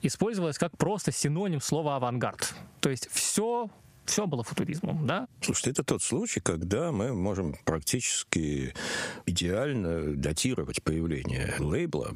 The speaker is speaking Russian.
использовалось как просто синоним слова авангард, то есть все, все было футуризмом. Да? Слушай, это тот случай, когда мы можем практически идеально датировать появление лейбла,